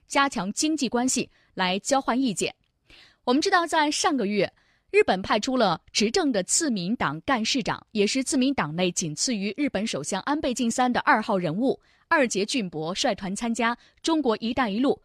加强经济关系来交换意见。我们知道，在上个月，日本派出了执政的自民党干事长，也是自民党内仅次于日本首相安倍晋三的二号人物。二杰俊博率团参加中国“一带一路